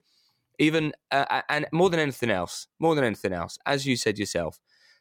even uh, and more than anything else. More than anything else, as you said yourself,